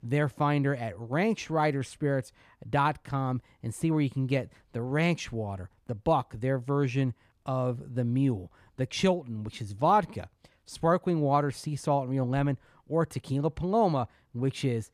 their finder at ranchriderspirits.com and see where you can get the Ranch Water, the Buck, their version of the Mule, the Chilton, which is vodka, sparkling water, sea salt, and real lemon, or Tequila Paloma, which is